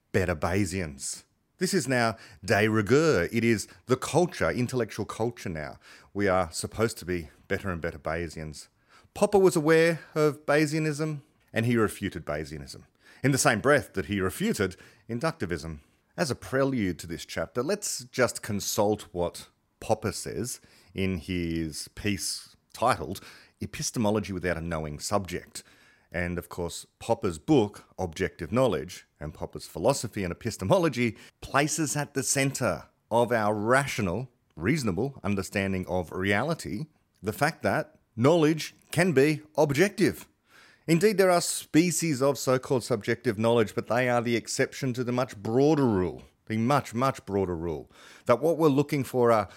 better Bayesians. This is now de rigueur, it is the culture, intellectual culture now. We are supposed to be better and better Bayesians. Popper was aware of Bayesianism and he refuted Bayesianism in the same breath that he refuted inductivism. As a prelude to this chapter, let's just consult what Popper says in his piece titled Epistemology Without a Knowing Subject. And of course, Popper's book, Objective Knowledge, and Popper's Philosophy and Epistemology, places at the centre of our rational, reasonable understanding of reality the fact that. Knowledge can be objective. Indeed, there are species of so called subjective knowledge, but they are the exception to the much broader rule, the much, much broader rule that what we're looking for are